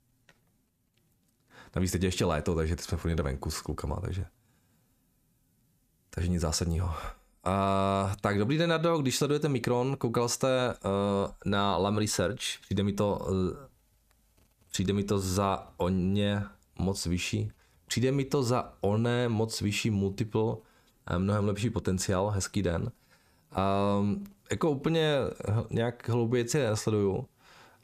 Navíc teď ještě léto, takže ty jsme furt venku s klukama, takže. Takže nic zásadního. Uh, tak dobrý den nadal, když sledujete Mikron, koukal jste uh, na LAM Research, přijde mi to, uh, přijde mi to za oně. Moc vyšší. Přijde mi to za oné moc vyšší multiple, mnohem lepší potenciál, hezký den. Um, jako úplně hl- nějak hlouběji nesleduju.